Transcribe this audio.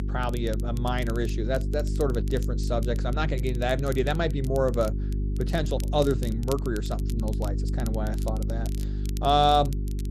probably a, a minor issue. That's that's sort of a different subject. So I'm not going to get into that. I have no idea. That might be more of a potential other thing, mercury or something from those lights. That's kind of why I thought of that. Um,